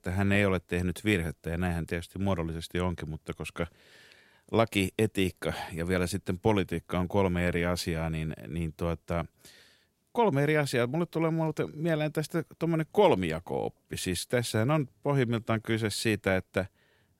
hän ei ole tehnyt virhettä, ja näinhän tietysti muodollisesti onkin, mutta koska laki, etiikka ja vielä sitten politiikka on kolme eri asiaa, niin, niin tuota, kolme eri asiaa. Mulle tulee mieleen tästä tuommoinen kolmijakooppi. Siis tässä on pohjimmiltaan kyse siitä, että